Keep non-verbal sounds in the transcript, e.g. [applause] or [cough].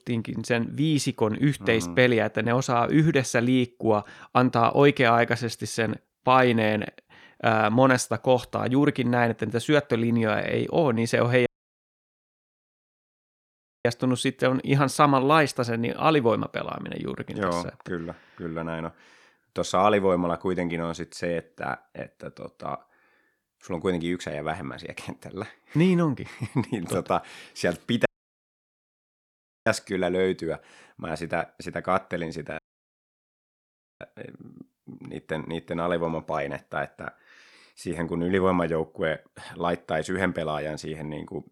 sen viisikon yhteispeliä, että ne osaa yhdessä liikkua, antaa oikea-aikaisesti sen paineen äh, monesta kohtaa juurikin näin, että niitä syöttölinjoja ei ole, niin se on heijastunut sitten, on ihan samanlaista se niin alivoimapelaaminen juurikin Joo, tässä. Joo, että... kyllä, kyllä näin on tuossa alivoimalla kuitenkin on sitten se, että, että tota, sulla on kuitenkin yksi ja vähemmän siellä kentällä. Niin onkin. [laughs] niin tota, sieltä pitäisi kyllä löytyä. Mä sitä, sitä kattelin, sitä, niiden, alivoiman niitten alivoimapainetta, että siihen kun ylivoimajoukkue laittaisi yhden pelaajan siihen niin